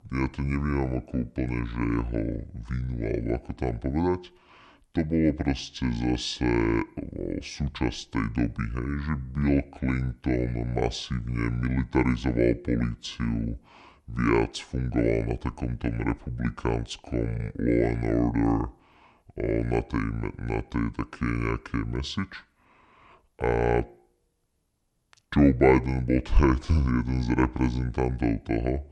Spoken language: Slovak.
ja to neviem ako úplne že jeho vinu, alebo ako tam povedať to bolo proste zase súčasť tej doby, hej, že Bill Clinton masívne militarizoval políciu viac fungoval na takom republikánskom law and order na tej, na tej nejakej message. A Joe Biden bol teda jeden z reprezentantov toho,